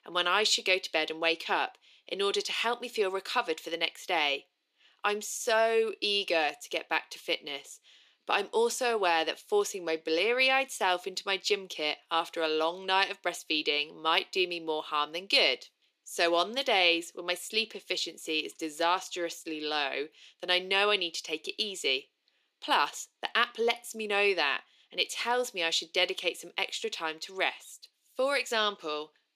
and when I should go to bed and wake up in order to help me feel recovered for the next day. I'm so eager to get back to fitness, but I'm also aware that forcing my bleary eyed self into my gym kit after a long night of breastfeeding might do me more harm than good. So, on the days when my sleep efficiency is disastrously low, then I know I need to take it easy. Plus, the app lets me know that and it tells me I should dedicate some extra time to rest. For example,